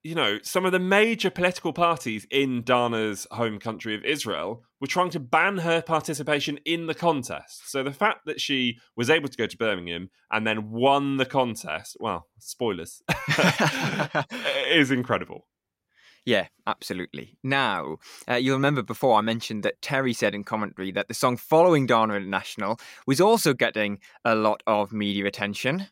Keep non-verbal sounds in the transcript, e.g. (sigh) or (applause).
you know, some of the major political parties in Dana's home country of Israel were trying to ban her participation in the contest. So the fact that she was able to go to Birmingham and then won the contest, well, spoilers, (laughs) is incredible. Yeah, absolutely. Now, uh, you'll remember before I mentioned that Terry said in commentary that the song following Dana National was also getting a lot of media attention.